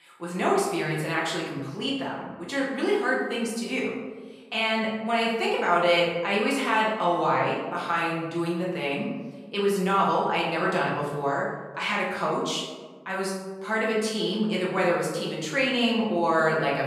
with no experience and actually complete them, which are really hard things to do? And when I think about it, I always had a why behind doing the thing. It was novel. I had never done it before. I had a coach. I was part of a team, either whether it was team and training or like a